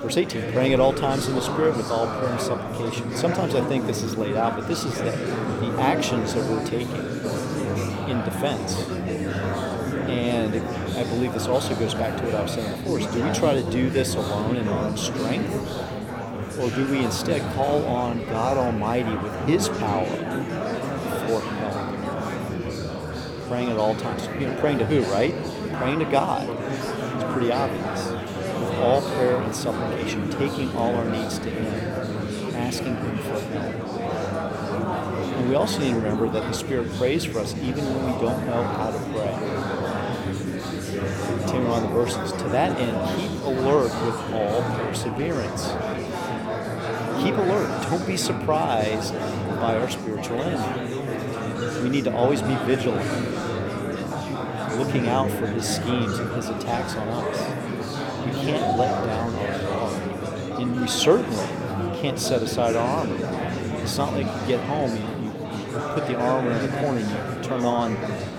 18 praying at all times in the spirit with all prayer and supplication sometimes i think this is laid out but this is that the actions that we're taking in defense and i believe this also goes back to what i was saying before is do we try to do this alone in our own strength or do we instead call on God Almighty with His power for help? Praying at all times. You know, praying to who, right? Praying to God. It's pretty obvious. With all prayer and supplication, taking all our needs to Him, asking Him for help. And we also need to remember that the Spirit prays for us even when we don't know how to pray. Continuing on the verses. To that end, keep alert with all perseverance. Keep alert. Don't be surprised by our spiritual enemy. We need to always be vigilant, looking out for his schemes and his attacks on us. We can't let down our guard. And we certainly can't set aside our armor. It's not like you get home, you, you, you put the armor in a corner, and you, you turn on